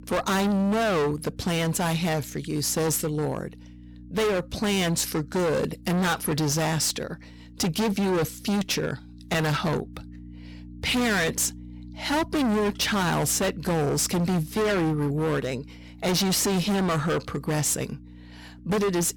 for i know the plans i have for you says the lord they are plans for good and not for disaster to give you a future and a hope parents. Helping your child set goals can be very rewarding as you see him or her progressing. But it is